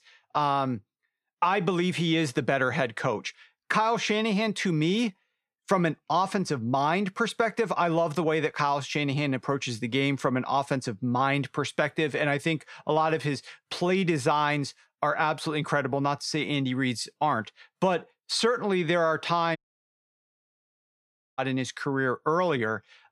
um, I believe he is the better head coach. Kyle Shanahan, to me, from an offensive mind perspective, I love the way that Kyle Shanahan approaches the game from an offensive mind perspective. And I think a lot of his play designs are absolutely incredible, not to say Andy Reid's aren't. But certainly there are times, lot in his career earlier,